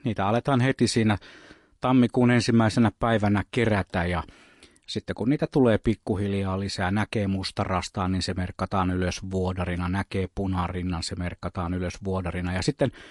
niitä aletaan heti siinä tammikuun ensimmäisenä päivänä kerätä, ja sitten kun niitä tulee pikkuhiljaa lisää, näkee mustarastaan, niin se merkataan ylös vuodarina, näkee rinnan, se merkataan ylös vuodarina, ja sitten